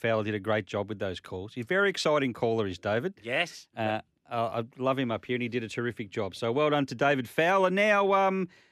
did a great job with those calls. He's very exciting caller, is David? Yes, uh, I, I love him up here, and he did a terrific job. So well done to David Fowler. Now, um,